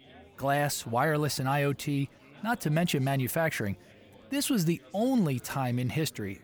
glass, wireless and IoT, not to mention manufacturing this was the only time in history